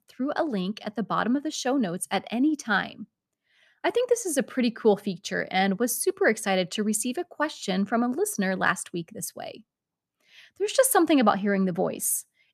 through a link at the bottom of the show notes at any time. I think this is a pretty cool feature and was super excited to receive a question from a listener last week this way. There's just something about hearing the voice,